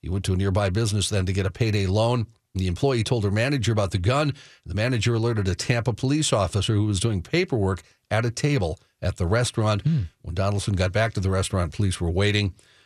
he went to a nearby business then to get a payday loan the employee told her manager about the gun the manager alerted a tampa police officer who was doing paperwork at a table at the restaurant mm. when donaldson got back to the restaurant police were waiting